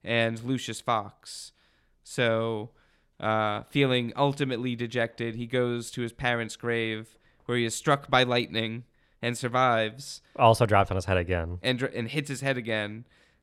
and Lucius Fox. So, uh, feeling ultimately dejected, he goes to his parents' grave, where he is struck by lightning and survives. Also, drops on his head again, and dr- and hits his head again.